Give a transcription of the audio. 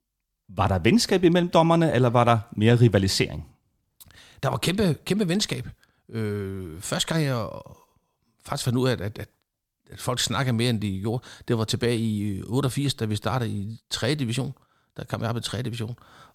Var der venskab imellem dommerne, eller var der mere rivalisering? Der var kæmpe, kæmpe venskab. Øh, første gang jeg faktisk fandt ud af, at, at, at folk snakker mere, end de gjorde. Det var tilbage i 88, da vi startede i 3. division der kom jeg op i 3. division,